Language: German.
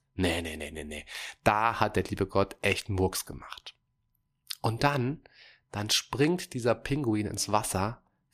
Nee, nee, nee, nee, nee. Da hat der liebe Gott echt Murks gemacht. Und dann, dann springt dieser Pinguin ins Wasser,